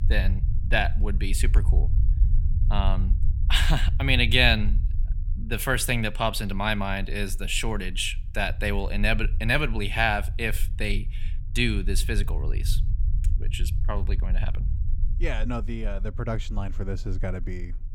then that would be super cool um i mean again the first thing that pops into my mind is the shortage that they will inevit- inevitably have if they do this physical release, which is probably going to happen. Yeah, no the uh, the production line for this has got to be